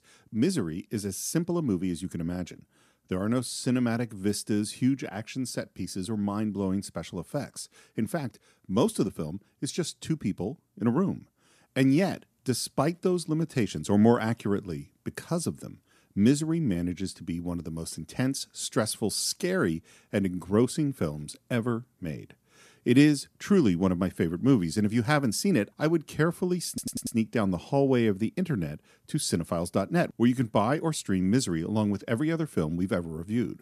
Misery is as simple a movie as you can imagine. There are no cinematic vistas, huge action set pieces, or mind blowing special effects. In fact, most of the film is just two people in a room. And yet, despite those limitations, or more accurately, because of them, Misery manages to be one of the most intense, stressful, scary, and engrossing films ever made. It is truly one of my favorite movies, and if you haven't seen it, I would carefully sneak down the hallway of the internet to cinephiles.net, where you can buy or stream Misery along with every other film we've ever reviewed.